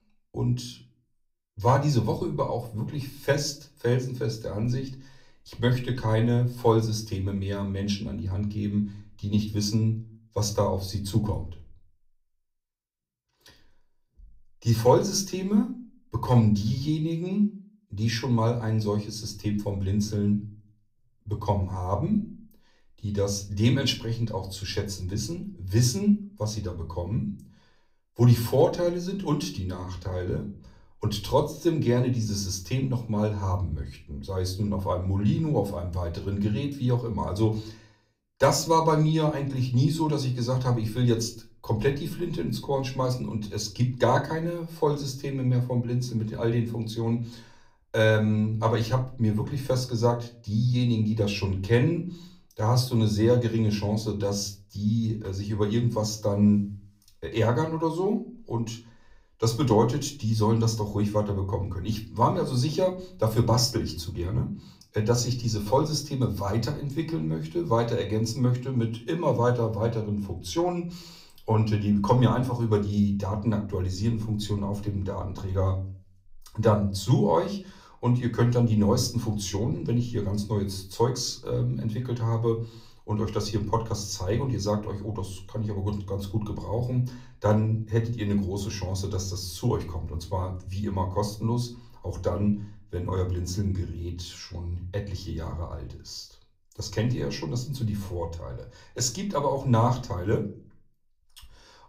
und war diese Woche über auch wirklich fest, felsenfeste Ansicht. Ich möchte keine Vollsysteme mehr Menschen an die Hand geben, die nicht wissen, was da auf Sie zukommt. Die Vollsysteme bekommen diejenigen, die schon mal ein solches System vom Blinzeln bekommen haben, die das dementsprechend auch zu schätzen wissen, wissen, was sie da bekommen, wo die Vorteile sind und die Nachteile und trotzdem gerne dieses System noch mal haben möchten, sei es nun auf einem Molino, auf einem weiteren Gerät, wie auch immer. Also das war bei mir eigentlich nie so, dass ich gesagt habe, ich will jetzt komplett die Flinte ins Korn schmeißen und es gibt gar keine Vollsysteme mehr vom Blinzel mit all den Funktionen. Ähm, aber ich habe mir wirklich festgesagt, diejenigen, die das schon kennen, da hast du eine sehr geringe Chance, dass die äh, sich über irgendwas dann ärgern oder so und das bedeutet, die sollen das doch ruhig weiter bekommen können. Ich war mir also sicher, dafür bastel ich zu gerne, dass ich diese Vollsysteme weiterentwickeln möchte, weiter ergänzen möchte mit immer weiter weiteren Funktionen. Und die kommen ja einfach über die Daten Funktion auf dem Datenträger dann zu euch. Und ihr könnt dann die neuesten Funktionen, wenn ich hier ganz neues Zeugs entwickelt habe, und euch das hier im Podcast zeige und ihr sagt euch, oh, das kann ich aber gut, ganz gut gebrauchen, dann hättet ihr eine große Chance, dass das zu euch kommt und zwar wie immer kostenlos. Auch dann, wenn euer Blinzeln-Gerät schon etliche Jahre alt ist. Das kennt ihr ja schon. Das sind so die Vorteile. Es gibt aber auch Nachteile